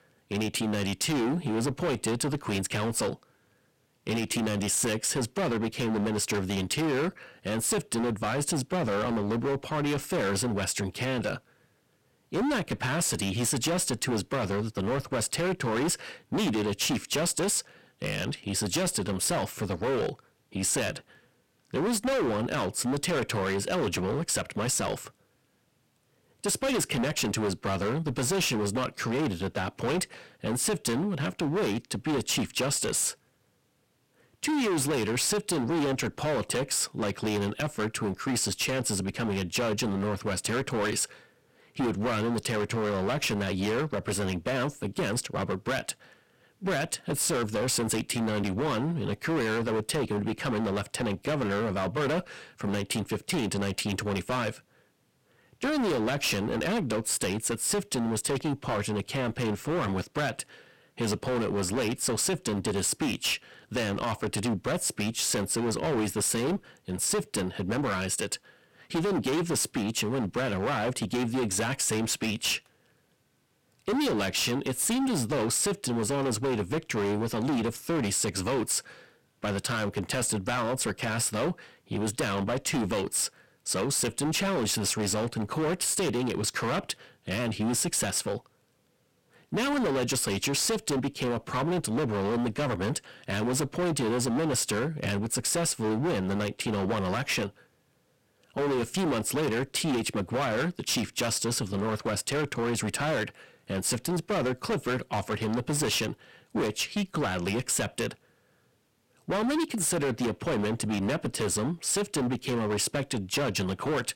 he was appointed to the Queen's Council. In 1896, his brother became the Minister of the Interior, and Sifton advised his brother on the Liberal Party affairs in Western Canada. In that capacity, he suggested to his brother that the Northwest Territories needed a Chief Justice, and he suggested himself for the role. He said, There is no one else in the territories eligible except myself. Despite his connection to his brother, the position was not created at that point, and Sifton would have to wait to be a Chief Justice. Two years later, Sifton re entered politics, likely in an effort to increase his chances of becoming a judge in the Northwest Territories. He would run in the territorial election that year, representing Banff against Robert Brett. Brett had served there since 1891 in a career that would take him to becoming the Lieutenant Governor of Alberta from 1915 to 1925. During the election, an anecdote states that Sifton was taking part in a campaign forum with Brett. His opponent was late, so Sifton did his speech, then offered to do Brett's speech since it was always the same and Sifton had memorized it. He then gave the speech, and when Brett arrived, he gave the exact same speech. In the election, it seemed as though Sifton was on his way to victory with a lead of 36 votes. By the time contested ballots were cast, though, he was down by two votes. So Sifton challenged this result in court, stating it was corrupt and he was successful. Now, in the legislature, Sifton became a prominent liberal in the government and was appointed as a minister and would successfully win the 1901 election. Only a few months later, T.H. McGuire, the Chief Justice of the Northwest Territories, retired, and Sifton's brother Clifford offered him the position, which he gladly accepted. While many considered the appointment to be nepotism, Sifton became a respected judge in the court.